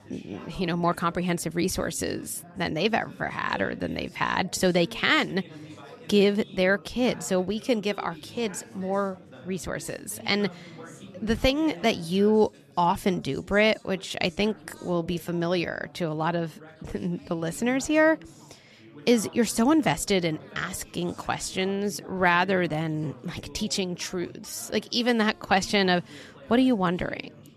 you know more comprehensive resources than they've ever had or than they've had so they can give their kids so we can give our kids more resources and the thing that you often do brit which i think will be familiar to a lot of the listeners here is you're so invested in asking questions rather than like teaching truths like even that question of what are you wondering